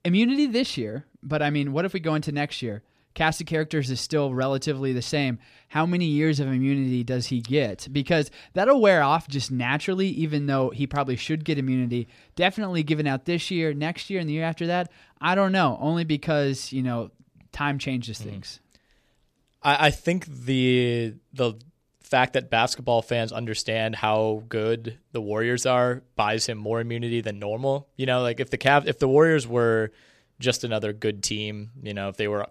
immunity this year but i mean what if we go into next year cast of characters is still relatively the same how many years of immunity does he get because that'll wear off just naturally even though he probably should get immunity definitely given out this year next year and the year after that i don't know only because you know time changes things mm-hmm. I, I think the the fact that basketball fans understand how good the warriors are buys him more immunity than normal you know like if the Cavs, if the warriors were just another good team, you know, if they were,